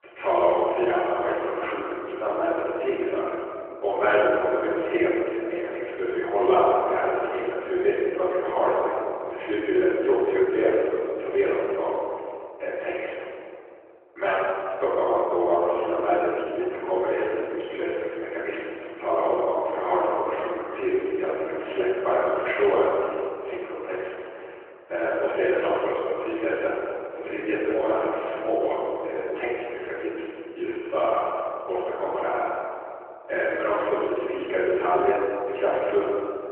talar om för hjärnan vad informationen innan verbet är till för. Om verbet kommer väldigt sent i en mening så behöver vi hålla allting i arbetsminnet för vi vet inte vad vi ska ha det till. Och till slut blir det väldigt jobbig upplevelse att ta del av en sån text. Men stoppar man då andra sidan verbet tidigt då kommer det som en utlösningsmekanism som talar om vad man ska ha informationen till vilket gör att vi kan släppa den och förstå den i sin kontext. Och se det framför oss på ett tydligare sätt. Så det finns jättemånga så här små eh, tekniska tips just för att åstadkomma det här. Eh, men också specifika mm. detaljer är kraftfullt.